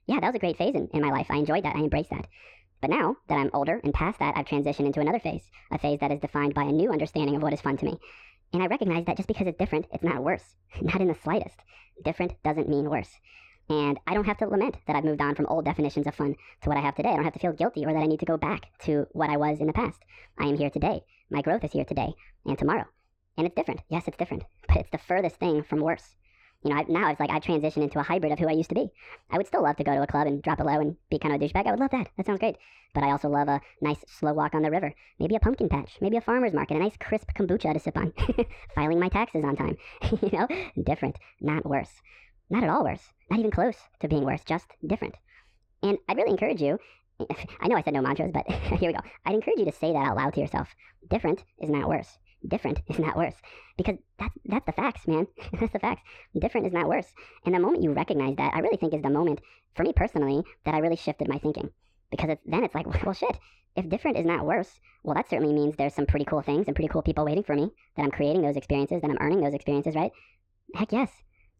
yeah, that was a great phase in, in my life. I enjoyed that. I embraced that. But now that I'm older and past that, I've transitioned into another phase, a phase that is defined by a new understanding of what is fun to me. And I recognize that just because it's different, it's not worse, not in the slightest. Different doesn't mean worse. And I don't have to lament that I've moved on from old definitions of fun to what I have today. I don't have to feel guilty or that I need to go back to what I was in the past. I am here today. My growth is here today. And tomorrow. And it's different. Yes, it's different, but it's the furthest thing from worse. You know, I've, now it's like I've transitioned into a hybrid of who I used to be. I would still love to go to a club and drop a low and be kind of a douchebag. I would love that. That sounds great. But I also love a nice, slow walk on the river, maybe a pumpkin patch, maybe a farmer's market, a nice, crisp kombucha to sip on, filing my taxes on time. you know, different, not worse. Not at all worse. Not even close to being worse, just different. And I'd really encourage you. I know I said no mantras, but here we go. I'd encourage you to say that out loud to yourself. Different is not worse. Different is not worse because that's, that's the facts, man. that's the facts. Different is not worse. And the moment you recognize that, I really think is the moment for me personally that I really shifted my thinking because it's then it's like well shit if different is not worse well that certainly means there's some pretty cool things and pretty cool people waiting for me that i'm creating those experiences that i'm earning those experiences right heck yes